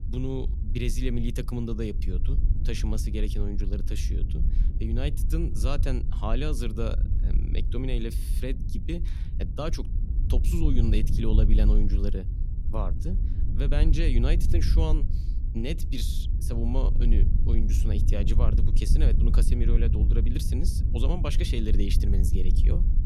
Bunu Brezilya milli takımında da yapıyordu. Taşınması gereken oyuncuları taşıyordu. Ve United'ın zaten... ...halihazırda... ...McDominay ile Fred gibi... ...daha çok topsuz oyunda etkili olabilen... ...oyuncuları vardı. Ve bence United'ın şu an net bir savunma önü oyuncusuna ihtiyacı vardı. Bu kesin evet bunu Casemiro ile doldurabilirsiniz. O zaman başka şeyleri değiştirmeniz gerekiyor.